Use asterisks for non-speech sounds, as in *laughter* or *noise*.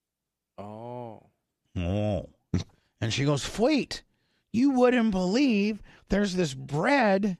Oh. oh. *laughs* and she goes, wait, you wouldn't believe there's this bread.